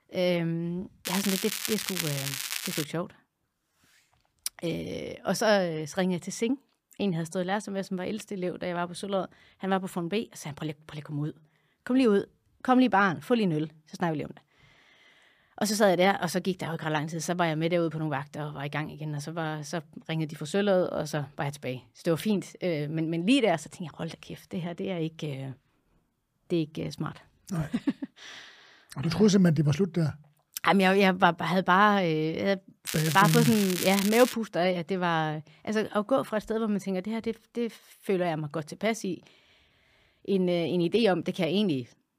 Uh, ja, sådan det, det, det, det, sku, uh, det sku ikke sjovt. Øh, og så, øh, så, ringede jeg til Sing. En, havde stået i lærer, som, som var ældste elev, da jeg var på Sølod. Han var på Fond B, og sagde, prøv, prøv lige at komme ud. Kom lige ud. Kom lige barn. Få lige nøl. Så snakker vi lige om det. Og så sad jeg der, og så gik der jo ikke ret lang tid. Så var jeg med derude på nogle vagter og var i gang igen. Og så, var, så ringede de fra Sølod, og så var jeg tilbage. Så det var fint. Øh, men, men lige der, så tænkte jeg, hold da kæft, det her, det er ikke, øh, det er ikke øh, smart. Nej. Og du troede simpelthen, at det var slut der? Jamen jeg, jeg, var, havde bare, jeg havde bare bare fået sådan ja mavepuster af, at det var altså at gå fra et sted hvor man tænker at det her det, det føler jeg mig godt tilpas i en en idé om det kan jeg egentlig